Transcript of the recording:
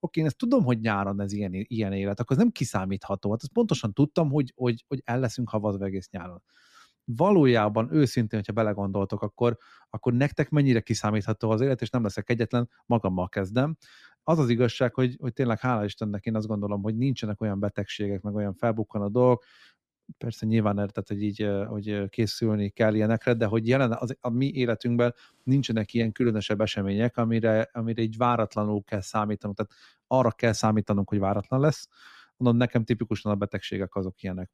oké, én ezt tudom, hogy nyáron ez ilyen, ilyen élet, akkor ez nem kiszámítható. Hát azt pontosan tudtam, hogy, hogy, hogy el leszünk havaz egész nyáron valójában őszintén, hogyha belegondoltok, akkor, akkor nektek mennyire kiszámítható az élet, és nem leszek egyetlen, magammal kezdem. Az az igazság, hogy, hogy tényleg hálás Istennek, én azt gondolom, hogy nincsenek olyan betegségek, meg olyan felbukkan a dolg. Persze nyilván értett, hogy így hogy készülni kell ilyenekre, de hogy jelen az, a mi életünkben nincsenek ilyen különösebb események, amire, amire így váratlanul kell számítanunk. Tehát arra kell számítanunk, hogy váratlan lesz mondom, nekem tipikusan a betegségek azok ilyenek,